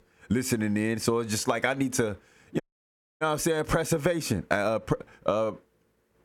listening in so it's just like i need to you know what i'm saying preservation uh